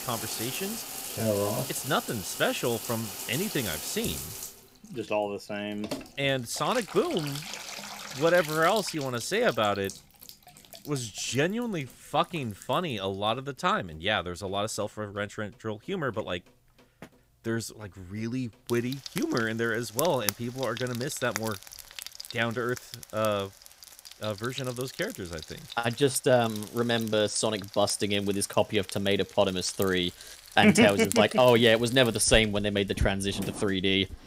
conversations it's nothing special from anything i've seen just all the same and sonic boom whatever else you want to say about it was genuinely fucking funny a lot of the time and yeah there's a lot of self-referential humor but like there's like really witty humor in there as well and people are gonna miss that more down to earth uh, uh version of those characters, I think. I just um remember Sonic busting in with his copy of Tomato Potamus 3 and tells him like, oh yeah, it was never the same when they made the transition to 3D.